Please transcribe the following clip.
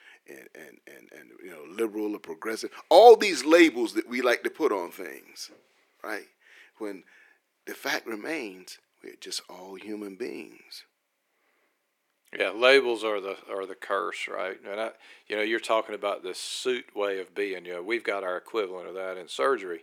and, and and and you know liberal or progressive all these labels that we like to put on things right when the fact remains we're just all human beings yeah labels are the are the curse right and I, you know you're talking about the suit way of being you know we've got our equivalent of that in surgery